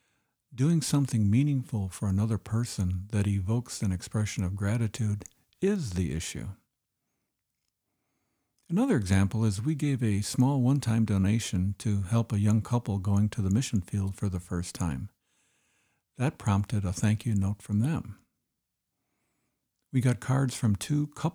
Doing something meaningful for another person that evokes an expression of gratitude. Is the issue. Another example is we gave a small one time donation to help a young couple going to the mission field for the first time. That prompted a thank you note from them. We got cards from two